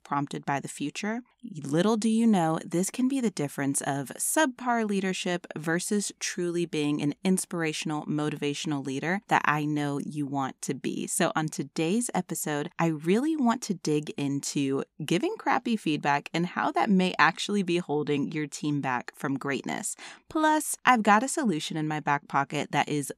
prompted by the future? Little do you know, this can be the difference of subpar leadership versus truly being an inspirational, motivational leader that I know you want to be. So, on today's episode, I really want to dig into giving crappy feedback and how that may actually be holding your team back from greatness. Plus, I've got a solution in my back pocket that is.